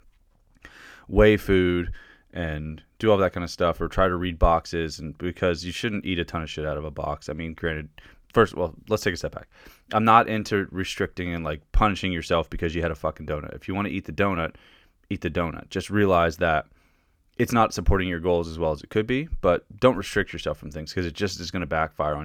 weigh food and do all that kind of stuff or try to read boxes. And because you shouldn't eat a ton of shit out of a box. I mean, granted, first of all, well, let's take a step back. I'm not into restricting and like punishing yourself because you had a fucking donut. If you want to eat the donut, eat the donut. Just realize that it's not supporting your goals as well as it could be, but don't restrict yourself from things because it just is going to backfire